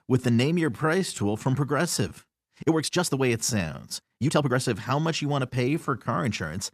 with the Name Your Price tool from Progressive. It works just the way it sounds. You tell Progressive how much you want to pay for car insurance,